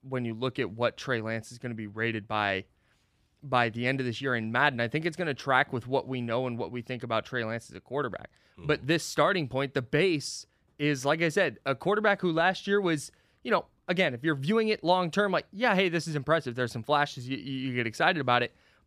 when you look at what Trey Lance is going to be rated by. By the end of this year in Madden, I think it's going to track with what we know and what we think about Trey Lance as a quarterback. Mm-hmm. But this starting point, the base is, like I said, a quarterback who last year was, you know, again, if you're viewing it long term, like, yeah, hey, this is impressive. There's some flashes. You, you, you get excited about it.